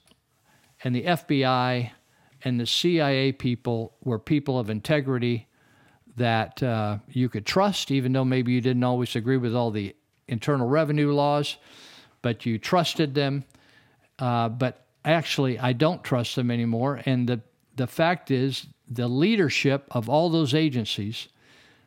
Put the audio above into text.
and the FBI and the CIA people were people of integrity that uh, you could trust, even though maybe you didn't always agree with all the internal revenue laws, but you trusted them, uh, but actually, I don't trust them anymore and the the fact is the leadership of all those agencies